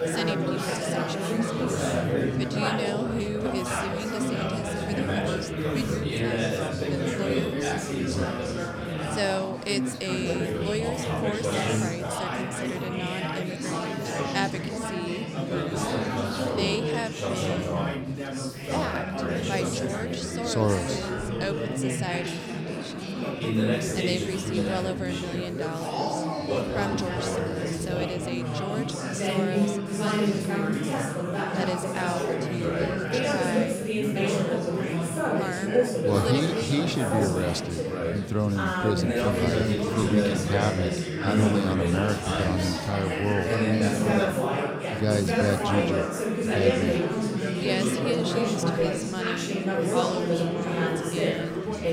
sending people to sanctuary cities. But do you know who is suing DeSantis over the Martha's Vineyard flights, the lawyers? Who's that? So it's a Lawyers for Civil Rights, they're considered a non-immigrant oh. advocacy group. They have been backed by George Soros's Soros' Open Society Foundation. And they've received well over a million dollars from George Soros. So it is a George Soros-funded group that is out to try and harm well, politically. Well, he, he should be arrested and thrown in prison for life for wreaking havoc, not only on America, but on the entire world. The guy is bad juju. He's a bad man yes he has used his money all over the world and